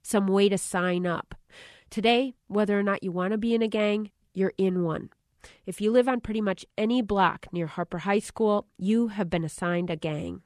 some way to sign up. Today, whether or not you want to be in a gang, you're in one. If you live on pretty much any block near Harper High School, you have been assigned a gang.